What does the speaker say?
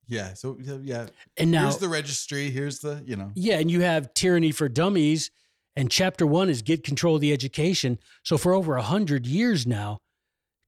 Yeah. So, yeah. And now. Here's the registry. Here's the, you know. Yeah. And you have tyranny for dummies. And chapter one is get control of the education. So for over a hundred years now,